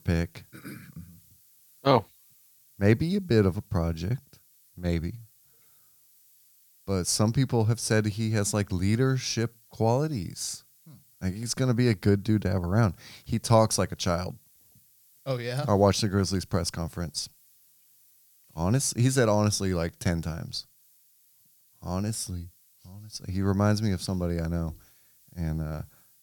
pick. Oh. Maybe a bit of a project. Maybe. But some people have said he has like leadership qualities. Hmm. Like he's going to be a good dude to have around. He talks like a child. Oh, yeah. I watched the Grizzlies press conference. Honestly, he said honestly like ten times. Honestly, honestly, he reminds me of somebody I know, and